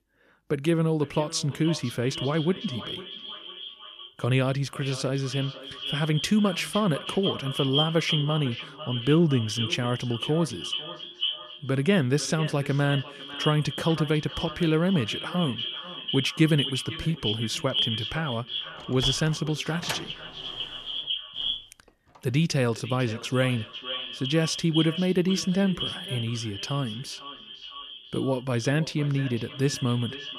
but given all the plots and coups he faced why wouldn't he be? koniades criticises him for having too much fun at court and for lavishing money on buildings and charitable causes. but again this sounds like a man trying to cultivate a popular image at home which given it was the people who swept him to power was a sensible strategy. the details of isaac's reign suggest he would have made a decent emperor in easier times but what byzantium needed at this moment.